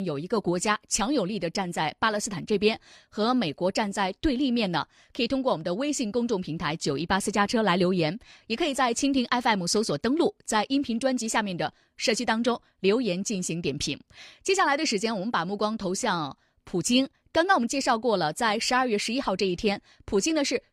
有一个国家强有力的站在巴勒斯坦这边，和美国站在对立面呢？可以通过我们的微信公众平台“九一八私家车”来留言，也可以在蜻蜓 FM 搜索登录，在音频专辑下面的。社区当中留言进行点评。接下来的时间，我们把目光投向普京。刚刚我们介绍过了，在十二月十一号这一天，普京呢是